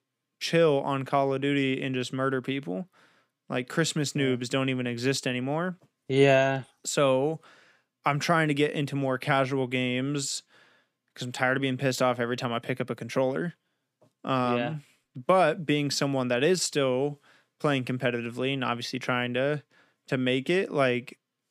chill on Call of Duty and just murder people. Like Christmas noobs don't even exist anymore. Yeah. So, I'm trying to get into more casual games because I'm tired of being pissed off every time I pick up a controller. Um, yeah. But being someone that is still playing competitively and obviously trying to to make it, like,